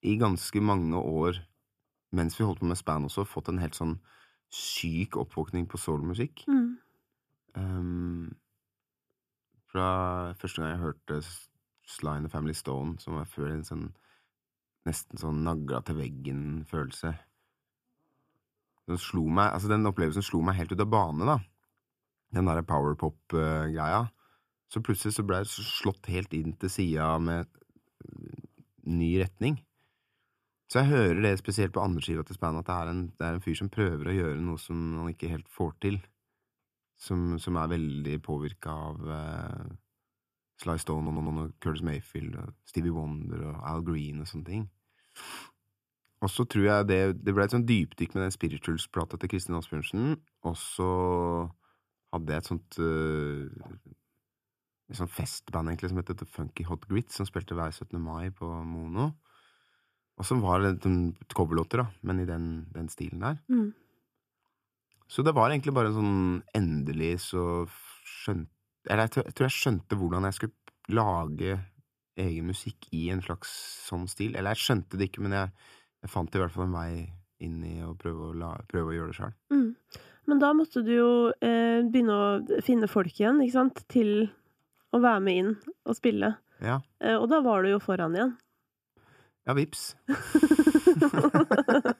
i ganske mange år, mens vi holdt på med Span også, fått en helt sånn syk oppvåkning på solomusikk. Mm. Um, fra første gang jeg hørte Line Family Stone, Som jeg en sånn nesten sånn nagla til veggen-følelse. Den, altså den opplevelsen slo meg helt ut av bane, da. Den derre powerpop-greia. Så plutselig så blei det slått helt inn til sida med ny retning. Så jeg hører det spesielt på Andersivsband, at det er, en, det er en fyr som prøver å gjøre noe som han ikke helt får til. Som, som er veldig påvirka av eh, Sly Stone og Curtis Mayfield og Stevie Wonder og Al Green og sånne ting. Og så tror jeg det, det ble et sånn dypdykk med den Spirituals-plata til Kristin Asbjørnsen. Og så hadde jeg et sånt, uh, et sånt festband egentlig som het Funky Hot Grits, som spilte hver 17. mai på Mono. Og som var coverlåter, men i den, den stilen der. Mm. Så det var egentlig bare en sånn endelig så skjønt, eller jeg tror jeg skjønte hvordan jeg hvordan skulle Lage egen musikk i en slags sånn stil. Eller jeg skjønte det ikke, men jeg, jeg fant i hvert fall en vei inn i å prøve å, la, prøve å gjøre det sjøl. Mm. Men da måtte du jo eh, begynne å finne folk igjen, ikke sant, til å være med inn og spille. Ja. Eh, og da var du jo foran igjen. Ja, vips.